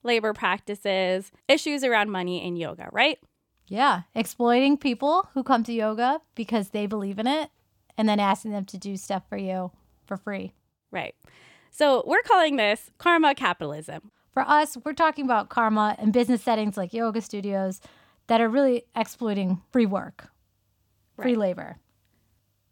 labor practices, issues around money and yoga, right? Yeah. Exploiting people who come to yoga because they believe in it and then asking them to do stuff for you for free. Right. So, we're calling this karma capitalism. For us, we're talking about karma in business settings like yoga studios that are really exploiting free work, right. free labor.